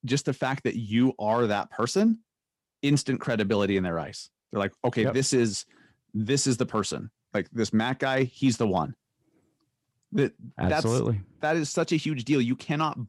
just the fact that you are that person, instant credibility in their eyes. They're like, okay, yep. this is this is the person. Like this Matt guy, he's the one that absolutely that is such a huge deal you cannot